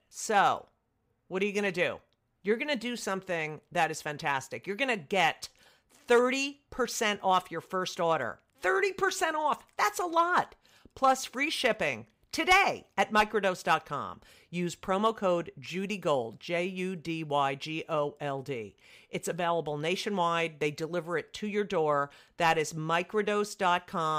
So what are you gonna do? You're gonna do something that is fantastic. You're gonna get 30% off your first order. 30% off. That's a lot. Plus free shipping today at microdose.com. Use promo code Judy Gold, J U D Y G O L D. It's available nationwide. They deliver it to your door. That is